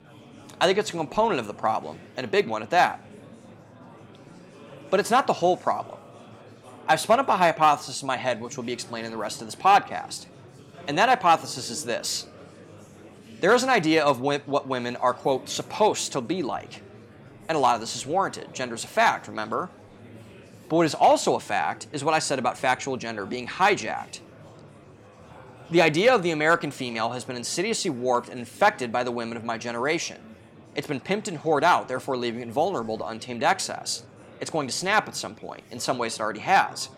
I think it's a component of the problem, and a big one at that. But it's not the whole problem. I've spun up a hypothesis in my head which will be explained in the rest of this podcast, and that hypothesis is this there is an idea of what women are quote supposed to be like and a lot of this is warranted gender is a fact remember but what is also a fact is what i said about factual gender being hijacked the idea of the american female has been insidiously warped and infected by the women of my generation it's been pimped and hoarded out therefore leaving it vulnerable to untamed excess it's going to snap at some point in some ways it already has